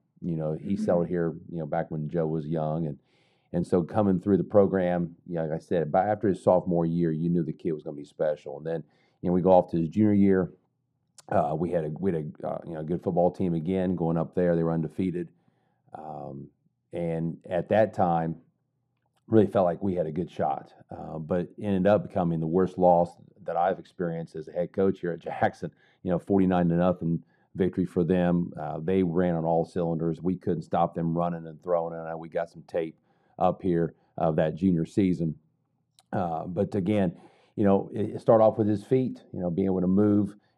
you know, he mm-hmm. settled here, you know, back when Joe was young. And, and so coming through the program, you know, like I said, by after his sophomore year, you knew the kid was going to be special. And then, you know, we go off to his junior year. We had a we had a uh, you know good football team again going up there they were undefeated, Um, and at that time, really felt like we had a good shot, Uh, but ended up becoming the worst loss that I've experienced as a head coach here at Jackson. You know, forty nine to nothing victory for them. Uh, They ran on all cylinders. We couldn't stop them running and throwing, and we got some tape up here of that junior season. Uh, But again. You know, start off with his feet, you know, being able to move,